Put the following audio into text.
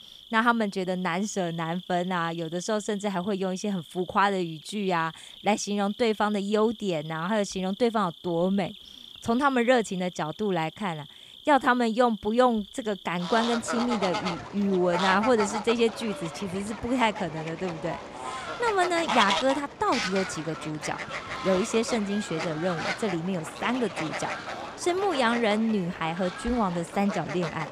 。那他们觉得难舍难分啊，有的时候甚至还会用一些很浮夸的语句啊，来形容对方的优点啊，还有形容对方有多美。从他们热情的角度来看呢、啊、要他们用不用这个感官跟亲密的语语文啊，或者是这些句子，其实是不太可能的，对不对？那么呢，雅哥他到底有几个主角？有一些圣经学者认为这里面有三个主角，是牧羊人、女孩和君王的三角恋爱